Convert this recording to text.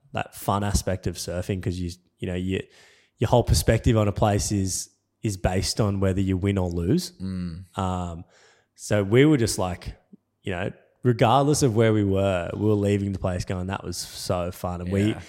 that fun aspect of surfing because you you know you, your whole perspective on a place is is based on whether you win or lose mm. um so we were just like you know regardless of where we were we were leaving the place going that was so fun and yeah. we